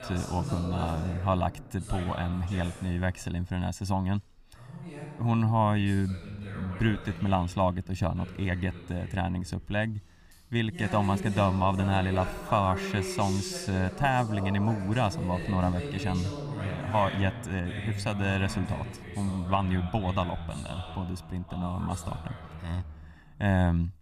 att kunna ha lagt på en helt ny växel inför den här säsongen Hon har ju brutit med landslaget och kör något eget träningsupplägg Vilket om man ska döma av den här lilla försäsongstävlingen i Mora som var för några veckor sedan mm. har gett hyfsade resultat Hon vann ju båda loppen där, både sprinten och masstarten mm. um,